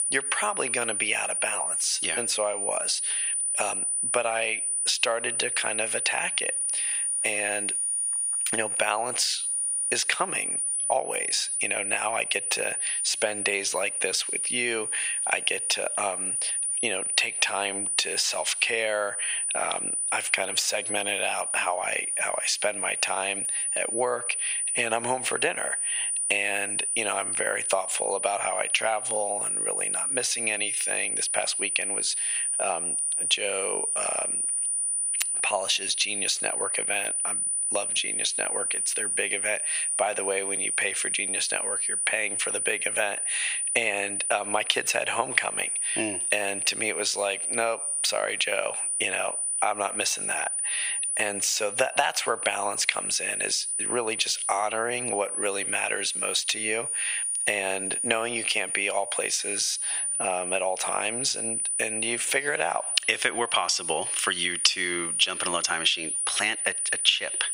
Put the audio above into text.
you're probably going to be out of balance. Yeah. And so I was. Um, but I started to kind of attack it, and you know balance is coming always you know now I get to spend days like this with you I get to um you know take time to self care um, I've kind of segmented out how i how I spend my time at work and I'm home for dinner and you know I'm very thoughtful about how I travel and really not missing anything this past weekend was um Joe um Polishes Genius Network event. I love Genius Network. It's their big event. By the way, when you pay for Genius Network, you're paying for the big event. And um, my kids had homecoming. Mm. And to me, it was like, nope, sorry, Joe, you know, I'm not missing that. And so that, that's where balance comes in is really just honoring what really matters most to you and knowing you can't be all places um, at all times and, and you figure it out. If it were possible for you to jump in a little time machine, plant a, a chip